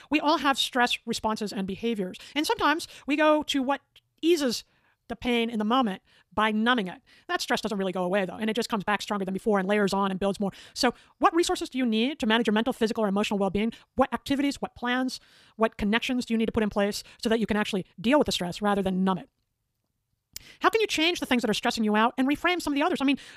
We all have stress responses and behaviors. And sometimes we go to what eases the pain in the moment by numbing it. That stress doesn't really go away, though, and it just comes back stronger than before and layers on and builds more. So, what resources do you need to manage your mental, physical, or emotional well being? What activities, what plans, what connections do you need to put in place so that you can actually deal with the stress rather than numb it? How can you change the things that are stressing you out and reframe some of the others? I mean,